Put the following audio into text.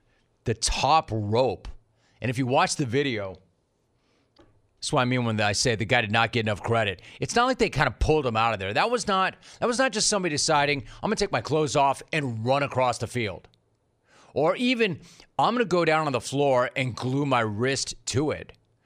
the top rope and if you watch the video that's why i mean when i say the guy did not get enough credit it's not like they kind of pulled him out of there that was not that was not just somebody deciding i'm gonna take my clothes off and run across the field or even, I'm gonna go down on the floor and glue my wrist to it.